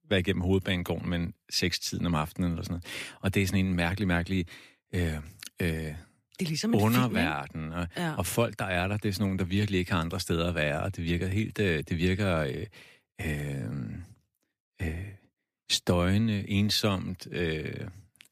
være igennem hovedbanegården med 6-tiden om aftenen. eller sådan noget. Og det er sådan en mærkelig, mærkelig... Øh, øh, Ligesom underverdenen, defini- og, ja. og folk der er der det er sådan nogen, der virkelig ikke har andre steder at være og det virker helt, det virker øh, øh, øh, støjende, ensomt